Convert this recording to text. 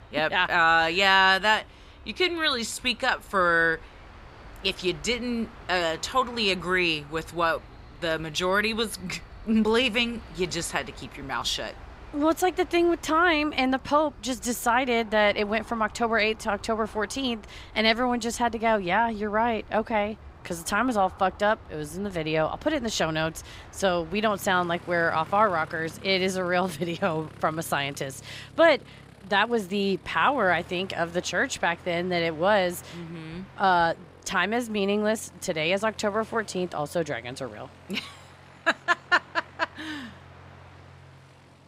Yep. Yeah. Uh, yeah that. You couldn't really speak up for if you didn't uh, totally agree with what the majority was believing. You just had to keep your mouth shut. Well, it's like the thing with time, and the Pope just decided that it went from October 8th to October 14th, and everyone just had to go, Yeah, you're right. Okay. Because the time is all fucked up. It was in the video. I'll put it in the show notes. So we don't sound like we're off our rockers. It is a real video from a scientist. But. That was the power, I think, of the church back then that it was. Mm -hmm. uh, Time is meaningless. Today is October 14th. Also, dragons are real.